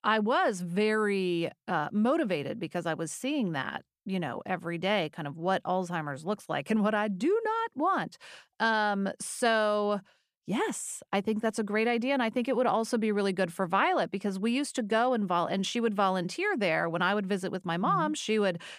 i was very uh motivated because i was seeing that you know every day kind of what alzheimer's looks like and what i do not want um so Yes, I think that's a great idea. And I think it would also be really good for Violet because we used to go and vol- and she would volunteer there. When I would visit with my mom, mm-hmm. she would